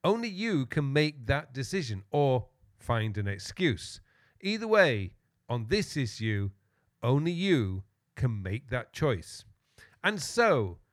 Only you can make that decision or find an excuse. Either way, on this issue, only you can make that choice. And so,